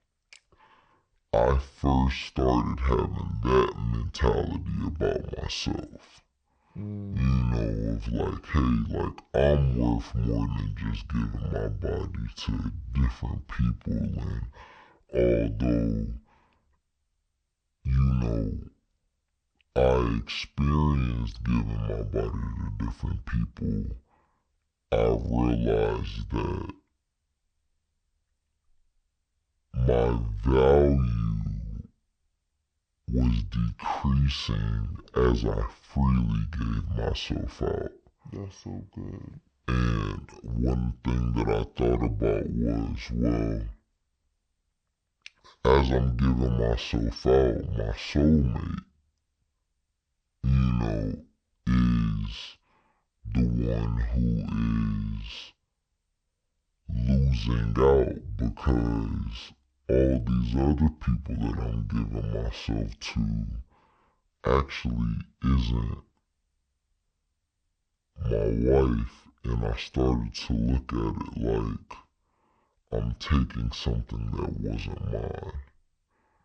i first started having that mentality about myself mm-hmm. you know of like hey like i'm worth more than just giving my body to different people and although you know i experienced giving my body to different people i realized that my value was decreasing as i freely gave myself out that's so good and one thing that i thought about was well as i'm giving myself out my soulmate you know is the one who is losing out because all these other people that i'm giving myself to actually isn't my wife and i started to look at it like i'm taking something that wasn't mine